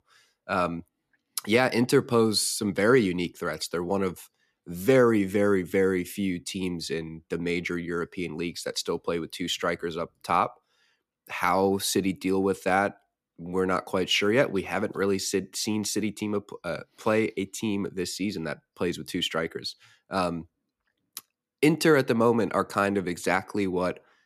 um, yeah inter posed some very unique threats they're one of very very very few teams in the major european leagues that still play with two strikers up top how city deal with that we're not quite sure yet we haven't really sit, seen city team up, uh, play a team this season that plays with two strikers um, Inter at the moment are kind of exactly what